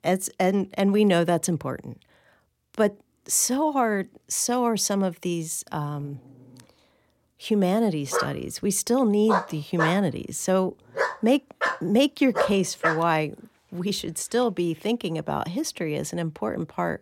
as, and and we know that's important, but so are so are some of these um, humanity studies. We still need the humanities. So, make make your case for why. We should still be thinking about history as an important part